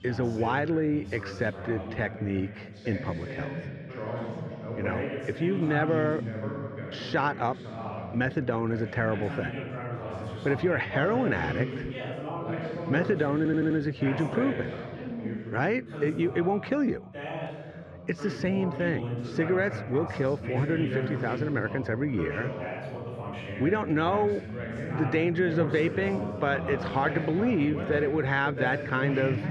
is a widely accepted technique in public health. You know, if you've never shot up, methadone is a terrible thing. But if you're a heroin addict, methadone is a huge improvement, right? It, you, it won't kill you. It's the same thing. Cigarettes will kill 450,000 Americans every year. We don't know. The dangers of vaping, but it's hard to believe that it would have that kind of